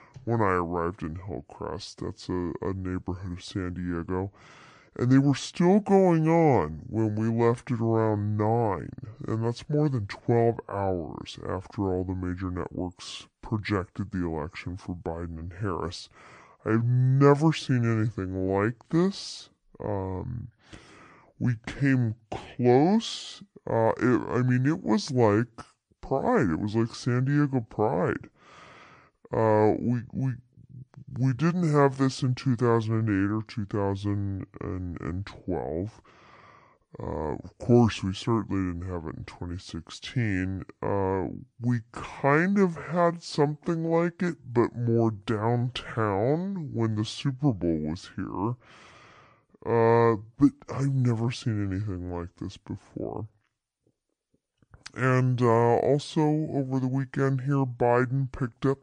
when I arrived in Hillcrest. That's a a neighborhood of San Diego, and they were still going on when we left at around nine. And that's more than twelve hours after all the major networks projected the election for Biden and Harris. I've never seen anything like this. Um, We came close. Uh, I mean, it was like pride. It was like San Diego Pride. Uh, We we we didn't have this in two thousand and eight or two thousand and twelve. Uh, of course, we certainly didn't have it in 2016. Uh, we kind of had something like it, but more downtown when the Super Bowl was here. Uh, but I've never seen anything like this before. And uh, also over the weekend here, Biden picked up